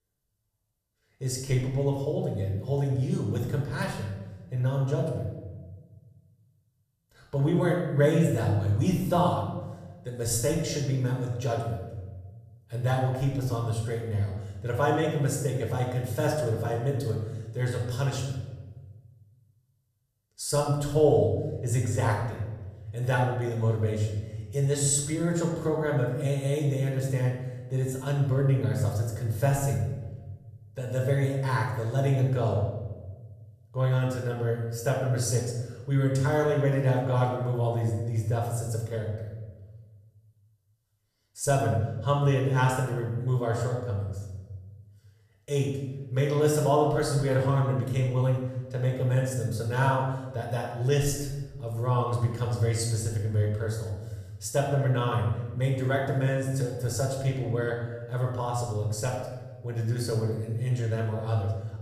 is capable of holding it, holding you with compassion and non judgment. But we weren't raised that way, we thought that mistakes should be met with judgment and that will keep us on the straight and narrow that if i make a mistake if i confess to it if i admit to it there's a punishment some toll is exacted and that will be the motivation in this spiritual program of aa they understand that it's unburdening ourselves it's confessing that the very act the letting it go going on to number step number six we were entirely ready to have god remove all these, these deficits of character Seven, humbly had asked them to remove our shortcomings. Eight, made a list of all the persons we had harmed and became willing to make amends to them. So now that that list of wrongs becomes very specific and very personal. Step number nine, made direct amends to, to such people wherever possible, except when to do so would injure them or others.